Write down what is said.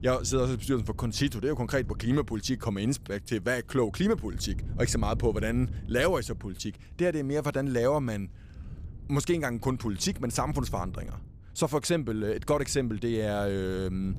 Jeg sidder også i bestyrelsen for Constitu. Det er jo konkret, hvor klimapolitik kommer indspark til, hvad er klog klimapolitik? Og ikke så meget på, hvordan laver I så politik? Det her, det er mere, hvordan laver man måske ikke engang kun politik, men samfundsforandringer. Så for eksempel, et godt eksempel, det er,